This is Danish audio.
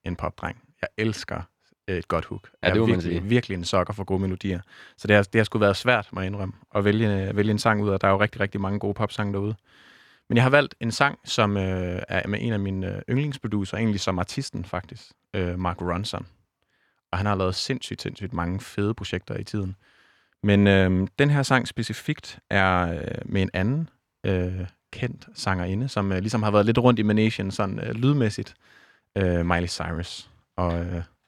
en popdreng. Jeg elsker et godt hook. Ja, det er man virkelig, virkelig en sokker for gode melodier. Så det har, det har sgu været svært mig jeg indrømme at vælge, vælge en sang ud af. Der er jo rigtig, rigtig mange gode popsange derude. Men jeg har valgt en sang, som øh, er med en af mine øh, yndlingsproducer, egentlig som artisten faktisk, øh, Mark Ronson. Og han har lavet sindssygt, sindssygt mange fede projekter i tiden. Men øh, den her sang specifikt er øh, med en anden øh, kendt sangerinde som øh, ligesom har været lidt rundt i managien sådan øh, lydmæssigt, øh, Miley Cyrus og øh,